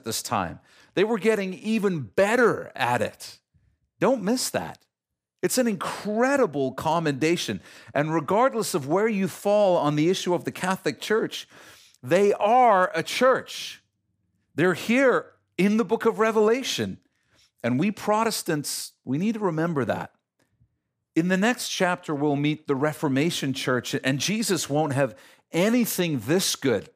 this time. They were getting even better at it. Don't miss that. It's an incredible commendation. And regardless of where you fall on the issue of the Catholic Church, they are a church. They're here in the book of Revelation. And we Protestants, we need to remember that. In the next chapter, we'll meet the Reformation Church, and Jesus won't have anything this good